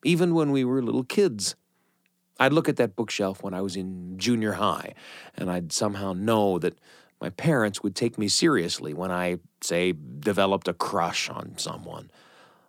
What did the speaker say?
even when we were little kids. I'd look at that bookshelf when I was in junior high, and I'd somehow know that my parents would take me seriously when I, say, developed a crush on someone.